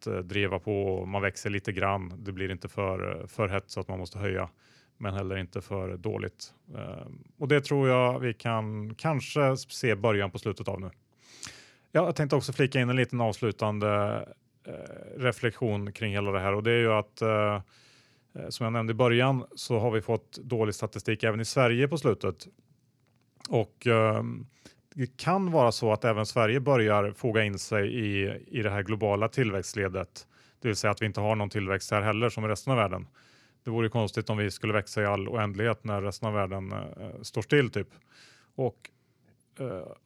driva på, man växer lite grann. Det blir inte för, för hett så att man måste höja, men heller inte för dåligt. Och Det tror jag vi kan kanske se början på slutet av nu. Jag tänkte också flika in en liten avslutande reflektion kring hela det här och det är ju att som jag nämnde i början så har vi fått dålig statistik även i Sverige på slutet. Och... Det kan vara så att även Sverige börjar fåga in sig i, i det här globala tillväxtledet, det vill säga att vi inte har någon tillväxt här heller som i resten av världen. Det vore ju konstigt om vi skulle växa i all oändlighet när resten av världen eh, står still typ. Och eh,